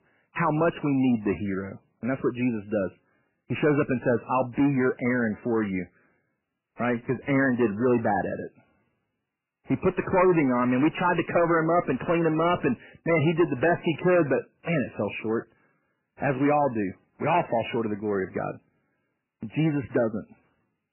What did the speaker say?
how much we need the hero. And that's what Jesus does. He shows up and says, "I'll be your Aaron for you." Right? Cuz Aaron did really bad at it. He put the clothing on and we tried to cover him up and clean him up and man, he did the best he could, but man, it fell short as we all do. We all fall short of the glory of God. Jesus doesn't.